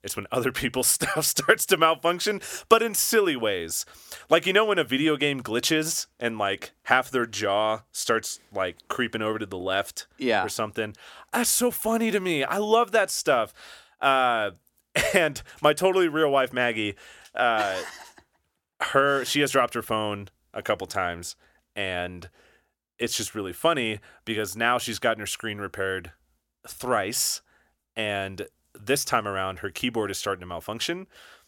It's when other people's stuff starts to malfunction but in silly ways. Like you know when a video game glitches and like half their jaw starts like creeping over to the left yeah. or something. That's so funny to me. I love that stuff. Uh and my totally real wife maggie uh her she has dropped her phone a couple times, and it's just really funny because now she's gotten her screen repaired thrice, and this time around her keyboard is starting to malfunction,